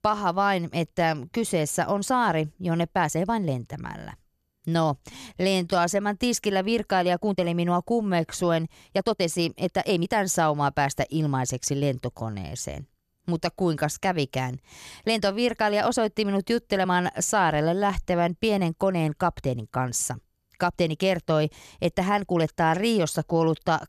Paha vain, että kyseessä on saari, jonne pääsee vain lentämällä. No, lentoaseman tiskillä virkailija kuunteli minua kummeksuen ja totesi, että ei mitään saumaa päästä ilmaiseksi lentokoneeseen mutta kuinka kävikään. Lentovirkailija osoitti minut juttelemaan saarelle lähtevän pienen koneen kapteenin kanssa. Kapteeni kertoi, että hän kuljettaa Riossa kuollutta